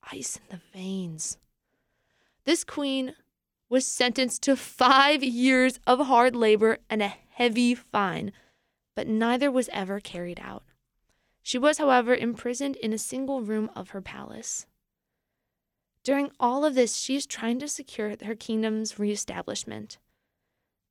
ice in the veins. This queen. Was sentenced to five years of hard labor and a heavy fine, but neither was ever carried out. She was, however, imprisoned in a single room of her palace. During all of this, she is trying to secure her kingdom's reestablishment.